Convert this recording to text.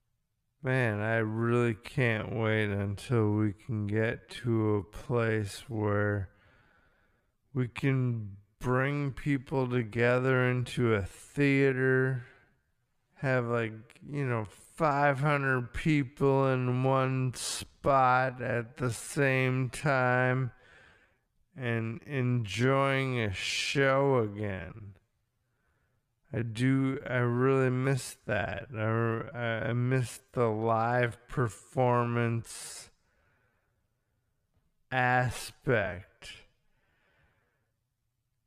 man I really can't wait until we can get to a place where we can bring people together into a theater have like you know 500 people in one spot at the same time and enjoying a show again I do i really miss that i, I miss the live performance aspect